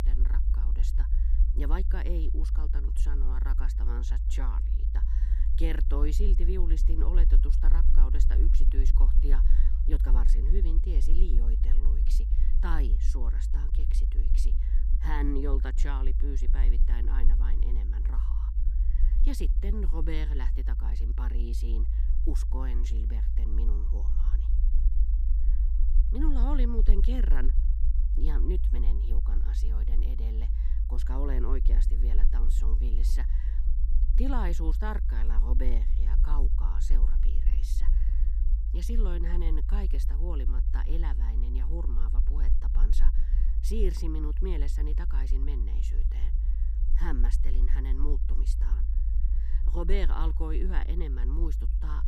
rakkaudesta. Ja vaikka ei uskaltanut sanoa rakastavansa Charlieita, kertoi silti viulistin oletetusta rakkaudesta yksityiskohtia, jotka varsin hyvin tiesi liioitelluiksi tai suorastaan keksityiksi. Hän, jolta Charlie pyysi päivittäin aina vain enemmän rahaa. Ja sitten Robert lähti takaisin Pariisiin uskoen Gilberten minun huomaani. Minulla oli muuten kerran, ja nyt menen hiukan asioiden edelle, koska olen oikeasti vielä Tansonvillessä, tilaisuus tarkkailla Robertia kaukaa seurapiireissä. Ja silloin hänen kaikesta huolimatta eläväinen ja hurmaava puhettapansa siirsi minut mielessäni takaisin menneisyyteen. Hämmästelin hänen muuttumistaan. Robert alkoi yhä enemmän muistuttaa